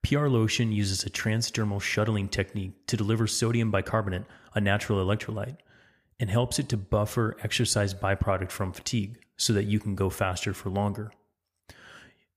PR lotion uses a transdermal shuttling technique to deliver sodium bicarbonate, a natural electrolyte, and helps it to buffer exercise byproduct from fatigue so that you can go faster for longer